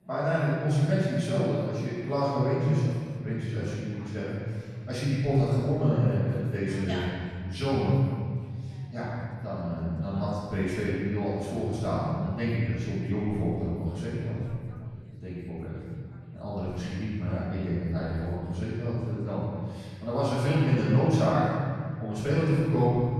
Maar uiteindelijk de consequentie is hetzelfde. Als je Glasgow Rangers. of Rangers FC moet ik zeggen. als je die pot had gewonnen deze ja. zomer. ja. Dan, uh, dan had PSV er nu heel anders voor gestaan. En dan denk ik dat John de Jong bijvoorbeeld er ook nog gezeten had. Dat denk ik oprecht. En anderen misschien niet, maar ja, ik denk dat hij er gewoon nog gezeten had uh, dan. Want dan was er veel minder noodzaak om een speler te verkopen.